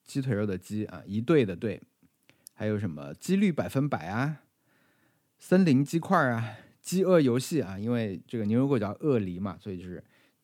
鸡腿肉的鸡啊，一队的队，还有什么几率百分百啊，森林鸡块啊，饥饿游戏啊，因为这个牛油果叫鳄梨嘛，所以就是